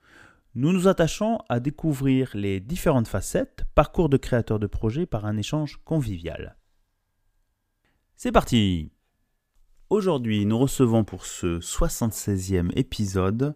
Nous nous attachons à découvrir les différentes facettes, parcours de créateurs de projets par un échange convivial. C'est parti Aujourd'hui, nous recevons pour ce 76e épisode,